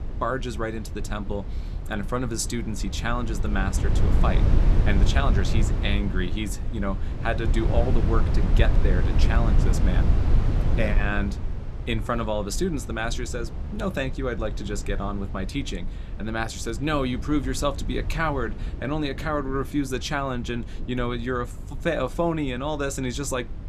barges right into the temple, and in front of his students, he challenges the master to a fight. And the challenger's he's angry. He's you know had to do all the work to get there to challenge this man, yeah. and. In front of all of the students, the master says, no, thank you. I'd like to just get on with my teaching. And the master says, no, you prove yourself to be a coward. And only a coward will refuse the challenge. And, you know, you're a, ph- a phony and all this. And he's just like